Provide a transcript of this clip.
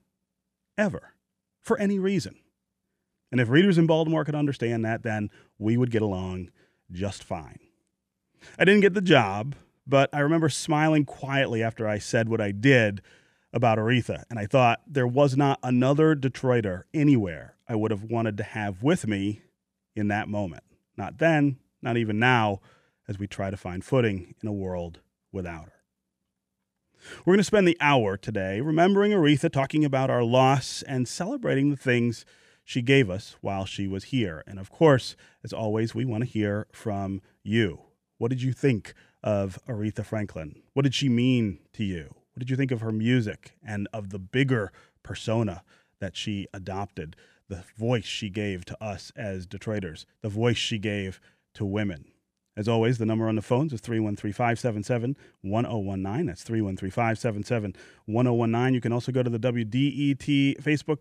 Ever. For any reason. And if readers in Baltimore could understand that, then we would get along just fine. I didn't get the job, but I remember smiling quietly after I said what I did about Aretha, and I thought there was not another Detroiter anywhere I would have wanted to have with me in that moment. Not then, not even now, as we try to find footing in a world without her. We're going to spend the hour today remembering Aretha, talking about our loss, and celebrating the things she gave us while she was here. And of course, as always, we want to hear from you. What did you think of Aretha Franklin? What did she mean to you? What did you think of her music and of the bigger persona that she adopted, the voice she gave to us as Detroiters, the voice she gave to women? as always the number on the phones is three one three five seven seven one zero one nine. 1019 that's 313-577-1019 you can also go to the w-d-e-t facebook